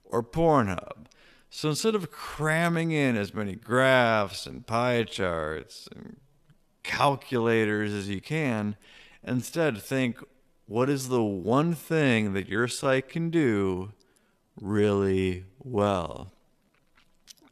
or Pornhub. So instead of cramming in as many graphs and pie charts and calculators as you can, instead think what is the one thing that your site can do? Really well,